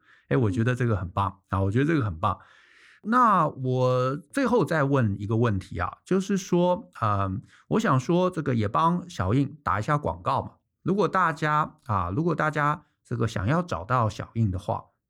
。哎，我觉得这个很棒啊！我觉得这个很棒。那我最后再问一个问题啊，就是说，嗯、呃，我想说这个也帮小印打一下广告嘛。如果大家啊，如果大家。这个想要找到小印的话